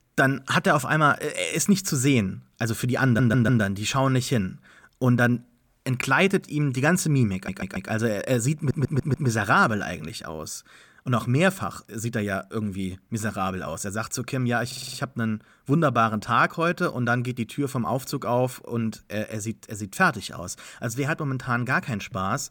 dann hat er auf einmal, er ist nicht zu sehen, also für die anderen, die schauen nicht hin. Und dann entgleitet ihm die ganze Mimik, also er, er sieht miserabel eigentlich aus. Und auch mehrfach sieht er ja irgendwie miserabel aus. Er sagt zu Kim, ja, ich habe einen wunderbaren Tag heute und dann geht die Tür vom Aufzug auf und er, er, sieht, er sieht fertig aus. Also der hat momentan gar keinen Spaß,